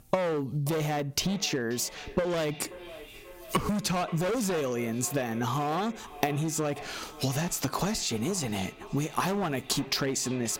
oh they had teachers but like who taught those aliens then huh and he's like well that's the question isn't it wait i want to keep tracing this